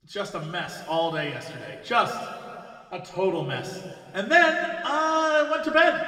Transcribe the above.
just a mess all day yesterday just a total mess and then i went to bed